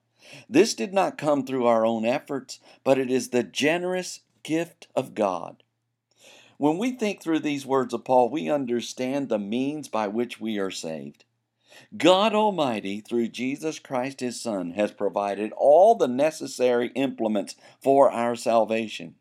this did not come through our own efforts, but it is the generous gift of God. When we think through these words of Paul, we understand the means by which we are saved. God Almighty, through Jesus Christ his Son, has provided all the necessary implements for our salvation.